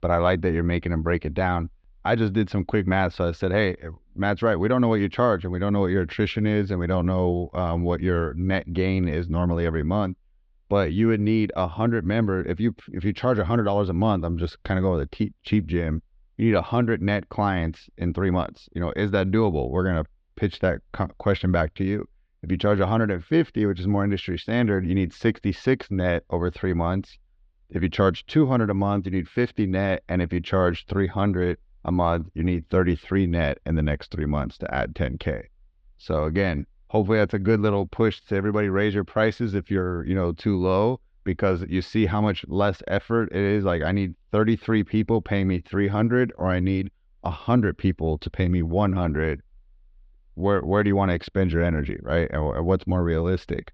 But I like that you're making them break it down. I just did some quick math. So I said, Hey, Matt's right. We don't know what you charge and we don't know what your attrition is and we don't know um, what your net gain is normally every month but you would need a hundred member if you if you charge a hundred dollars a month i'm just kind of going to the cheap gym you need a hundred net clients in three months you know is that doable we're going to pitch that question back to you if you charge hundred and fifty which is more industry standard you need sixty six net over three months if you charge two hundred a month you need fifty net and if you charge three hundred a month you need thirty three net in the next three months to add ten k so again Hopefully that's a good little push to everybody. Raise your prices if you're, you know, too low because you see how much less effort it is. Like I need thirty three people pay me three hundred, or I need a hundred people to pay me one hundred. Where where do you want to expend your energy, right? And what's more realistic?